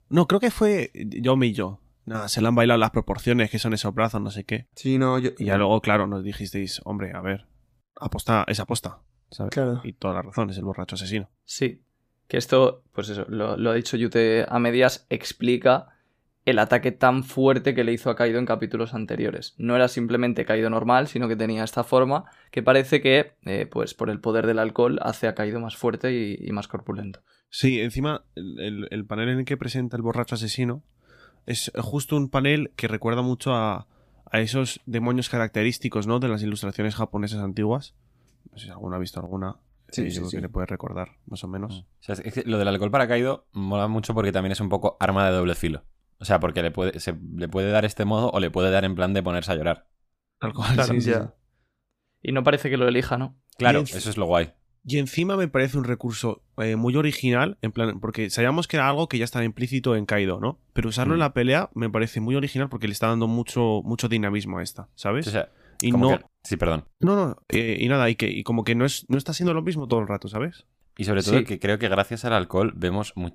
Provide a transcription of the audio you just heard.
No, creo que fue yo, me y yo. Ah, se la han bailado las proporciones que son esos brazos, no sé qué. Sí, no, yo... Y ya luego, claro, nos dijisteis, hombre, a ver, aposta, es aposta. ¿Sabes? Claro. Y toda la razón, es el borracho asesino. Sí, que esto, pues eso, lo, lo ha dicho Yute a medias, explica el ataque tan fuerte que le hizo a Kaido en capítulos anteriores. No era simplemente caído normal, sino que tenía esta forma que parece que eh, pues por el poder del alcohol hace a Kaido más fuerte y, y más corpulento. Sí, encima el, el, el panel en el que presenta el borracho asesino es justo un panel que recuerda mucho a, a esos demonios característicos ¿no? de las ilustraciones japonesas antiguas. No sé si alguno ha visto alguna. Sí, eh, yo sí, creo sí. que le puede recordar, más o menos. O sea, es que lo del alcohol para Kaido mola mucho porque también es un poco arma de doble filo. O sea, porque le puede, se le puede dar este modo o le puede dar en plan de ponerse a llorar. Tal cual, claro, sí, entonces... sí. Y no parece que lo elija, ¿no? Claro, en... eso es lo guay. Y encima me parece un recurso eh, muy original, en plan, porque sabíamos que era algo que ya estaba implícito en Kaido, ¿no? Pero usarlo mm. en la pelea me parece muy original porque le está dando mucho, mucho dinamismo a esta, ¿sabes? O sea, y no... que... Sí, perdón. No, no eh, y nada y que y como que no es, no está haciendo lo mismo todo el rato, ¿sabes? Y sobre todo sí. que creo que gracias al alcohol vemos